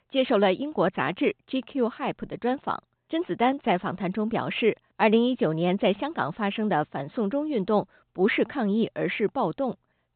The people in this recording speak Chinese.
接受了英国杂志《GQ Hype》的专访。甄子丹在访谈中表示，二零一九年在香港发生的反送中运动不是抗议，而是暴动